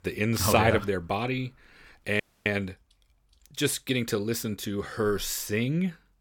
the inside oh, yeah. of their body, and just getting to listen to her sing